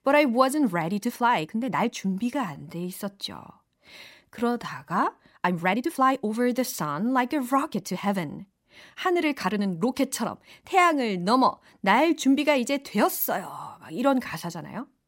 But I wasn't ready to fly. 근데 날 준비가 안돼 있었죠. 그러다가 I'm ready to fly over the sun like a rocket to heaven. 하늘을 가르는 로켓처럼 태양을 넘어 날 준비가 이제 되었어요. 막 이런 가사잖아요.